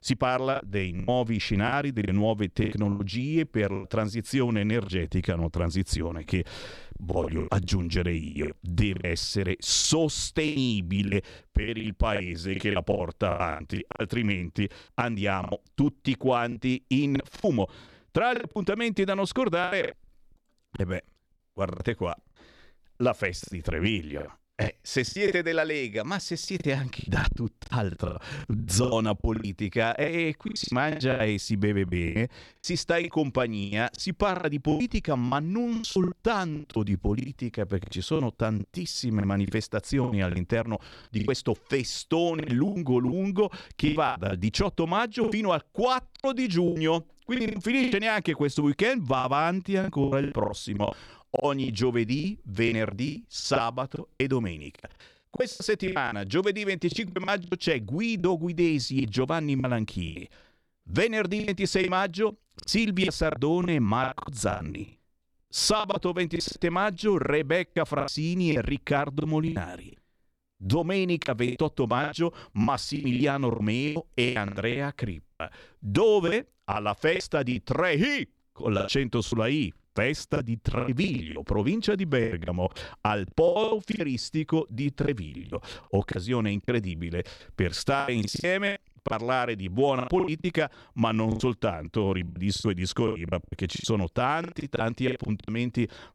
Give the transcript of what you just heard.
Si parla dei nuovi scenari, delle nuove tecnologie per la transizione energetica, una transizione che, voglio aggiungere io, deve essere sostenibile per il paese che la porta avanti, altrimenti andiamo tutti quanti in fumo. Tra gli appuntamenti da non scordare, eh beh, guardate qua, la festa di Treviglio. Eh, se siete della Lega, ma se siete anche da tutt'altra zona politica, e qui si mangia e si beve bene, si sta in compagnia, si parla di politica, ma non soltanto di politica, perché ci sono tantissime manifestazioni all'interno di questo festone lungo lungo che va dal 18 maggio fino al 4 di giugno. Quindi non finisce neanche questo weekend, va avanti ancora il prossimo ogni giovedì, venerdì, sabato e domenica questa settimana giovedì 25 maggio c'è Guido Guidesi e Giovanni Malanchini venerdì 26 maggio Silvia Sardone e Marco Zanni sabato 27 maggio Rebecca Frassini e Riccardo Molinari domenica 28 maggio Massimiliano Romeo e Andrea Crippa dove alla festa di 3 I con l'accento sulla I Festa di Treviglio, provincia di Bergamo, al polo fieristico di Treviglio. Occasione incredibile per stare insieme parlare di buona politica, ma non soltanto, ribadisco e discorriba, perché ci sono tanti, tanti appuntamenti